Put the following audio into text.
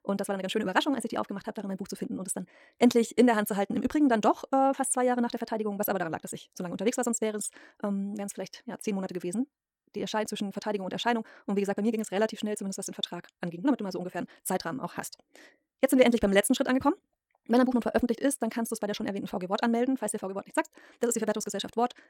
Und das war dann eine ganz schöne Überraschung, als ich die aufgemacht habe, darin mein Buch zu finden und es dann endlich in der Hand zu halten. Im Übrigen dann doch äh, fast zwei Jahre nach der Verteidigung, was aber daran lag, dass ich so lange unterwegs war. Sonst wäre es ähm, wären es vielleicht ja zehn Monate gewesen, die erscheint zwischen Verteidigung und Erscheinung. Und wie gesagt, bei mir ging es relativ schnell, zumindest was den Vertrag anging. Nur damit du mal so ungefähr einen Zeitrahmen auch hast. Jetzt sind wir endlich beim letzten Schritt angekommen. Wenn ein Buch nun veröffentlicht ist, dann kannst du es bei der schon erwähnten VG Wort anmelden, falls dir VG Wort nichts sagt. Das ist die Verwertungsgesellschaft Wort